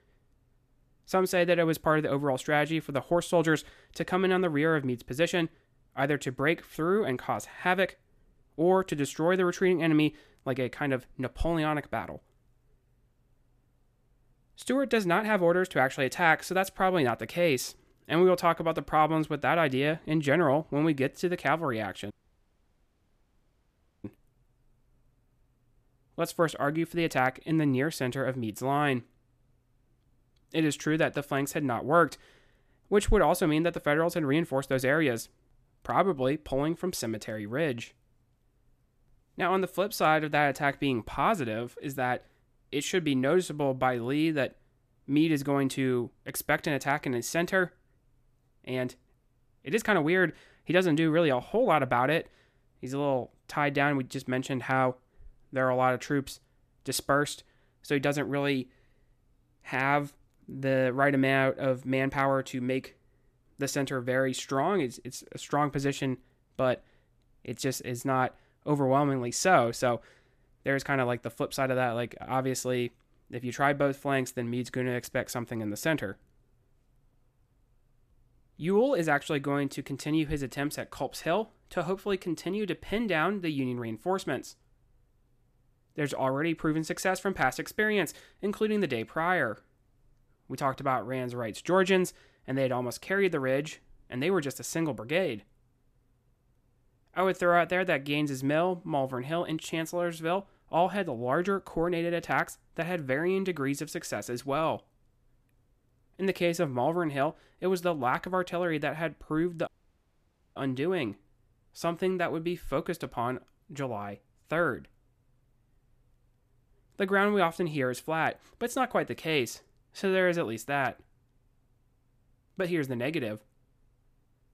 Some say that it was part of the overall strategy for the horse soldiers to come in on the rear of Meade's position, either to break through and cause havoc, or to destroy the retreating enemy like a kind of Napoleonic battle. Stuart does not have orders to actually attack, so that's probably not the case. And we will talk about the problems with that idea in general when we get to the cavalry action. Let's first argue for the attack in the near center of Meade's line. It is true that the flanks had not worked, which would also mean that the Federals had reinforced those areas, probably pulling from Cemetery Ridge. Now, on the flip side of that attack being positive, is that it should be noticeable by Lee that Meade is going to expect an attack in his center and it is kind of weird. He doesn't do really a whole lot about it. He's a little tied down. We just mentioned how there are a lot of troops dispersed. So he doesn't really have the right amount of manpower to make the center very strong. It's, it's a strong position, but it just is not overwhelmingly so. So there's kind of like the flip side of that. Like, obviously, if you try both flanks, then Meade's going to expect something in the center. Ewell is actually going to continue his attempts at Culp's Hill to hopefully continue to pin down the Union reinforcements. There's already proven success from past experience, including the day prior. We talked about Rand's Wright's Georgians, and they had almost carried the ridge, and they were just a single brigade. I would throw out there that Gaines's Mill, Malvern Hill, and Chancellorsville all had larger, coordinated attacks that had varying degrees of success as well. In the case of Malvern Hill, it was the lack of artillery that had proved the undoing, something that would be focused upon July 3rd. The ground we often hear is flat, but it's not quite the case, so there is at least that. But here's the negative